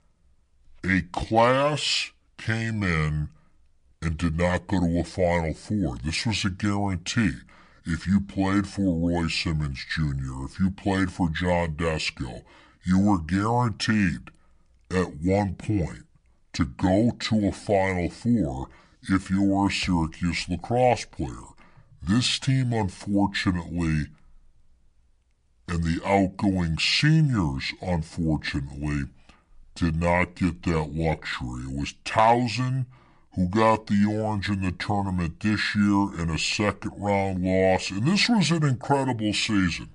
a class came in and did not go to a final four. This was a guarantee. If you played for Roy Simmons Jr., if you played for John Desco, you were guaranteed at one point to go to a final four if you were a Syracuse lacrosse player. This team unfortunately and the outgoing seniors, unfortunately, did not get that luxury. It was Towson who got the orange in the tournament this year in a second-round loss. And this was an incredible season